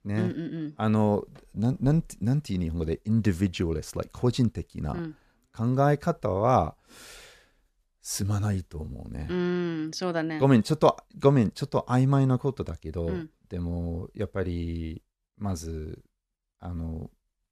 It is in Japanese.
ね、うんうん、あのな,なんていう日本語でインディビジュ l i ス t 個人的な、うん考え方は、すまないと思う,、ね、うんそうだねごめんちょっとごめんちょっと曖昧なことだけど、うん、でもやっぱりまずあの